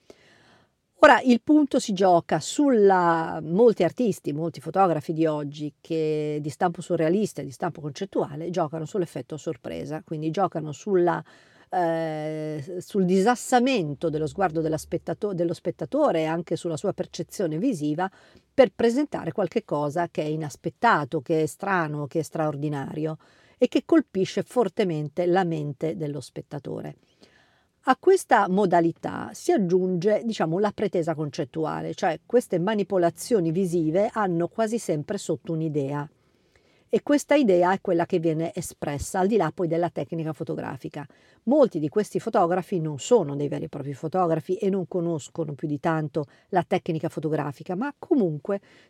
Ora il punto si gioca sulla. molti artisti, molti fotografi di oggi, che di stampo surrealista e di stampo concettuale, giocano sull'effetto sorpresa, quindi giocano sulla. Eh, sul disassamento dello sguardo spettator- dello spettatore e anche sulla sua percezione visiva per presentare qualche cosa che è inaspettato, che è strano, che è straordinario e che colpisce fortemente la mente dello spettatore. A questa modalità si aggiunge diciamo, la pretesa concettuale, cioè queste manipolazioni visive hanno quasi sempre sotto un'idea. E questa idea è quella che viene espressa al di là poi della tecnica fotografica. Molti di questi fotografi non sono dei veri e propri fotografi e non conoscono più di tanto la tecnica fotografica, ma comunque